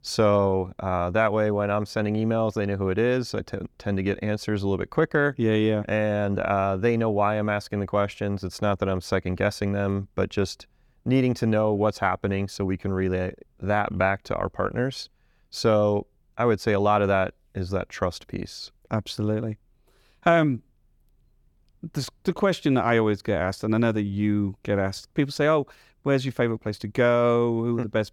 So uh, that way, when I'm sending emails, they know who it is. I t- tend to get answers a little bit quicker. Yeah, yeah. And uh, they know why I'm asking the questions. It's not that I'm second guessing them, but just needing to know what's happening so we can relay that back to our partners. So I would say a lot of that is that trust piece. Absolutely. Um, this, the question that I always get asked, and I know that you get asked, people say, "Oh, where's your favourite place to go? Who are the best